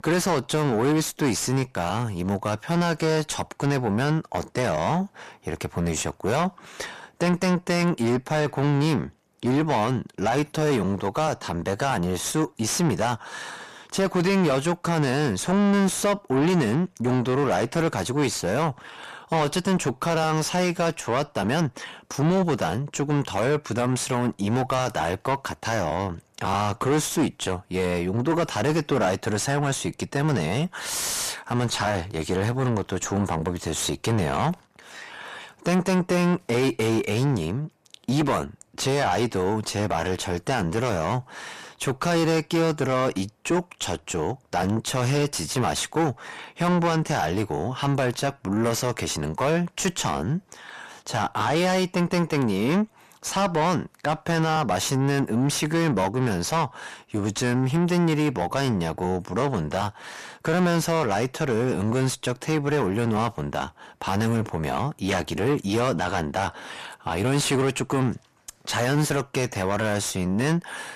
그래서 어쩜 오해일 수도 있으니까 이모가 편하게 접근해 보면 어때요? 이렇게 보내주셨고요. 땡땡땡 180님. 1번, 라이터의 용도가 담배가 아닐 수 있습니다. 제 고딩 여조카는 속눈썹 올리는 용도로 라이터를 가지고 있어요. 어, 어쨌든 조카랑 사이가 좋았다면 부모보단 조금 덜 부담스러운 이모가 나을 것 같아요. 아, 그럴 수 있죠. 예, 용도가 다르게 또 라이터를 사용할 수 있기 때문에 한번 잘 얘기를 해보는 것도 좋은 방법이 될수 있겠네요. 땡땡땡 AAA님, 2번, 제 아이도 제 말을 절대 안 들어요. 조카 일에 끼어들어 이쪽, 저쪽 난처해지지 마시고, 형부한테 알리고 한 발짝 물러서 계시는 걸 추천. 자, 아이 아이땡땡땡님. 4번, 카페나 맛있는 음식을 먹으면서 요즘 힘든 일이 뭐가 있냐고 물어본다. 그러면서 라이터를 은근수적 테이블에 올려놓아 본다. 반응을 보며 이야기를 이어 나간다. 아, 이런 식으로 조금 자연스럽게 대화를 할수 있는